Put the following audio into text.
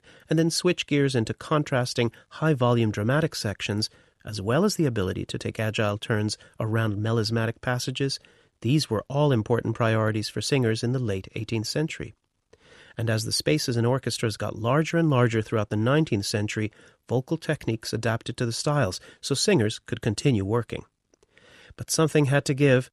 and then switch gears into contrasting high-volume dramatic sections as well as the ability to take agile turns around melismatic passages these were all important priorities for singers in the late 18th century and as the spaces in orchestras got larger and larger throughout the 19th century vocal techniques adapted to the styles so singers could continue working but something had to give,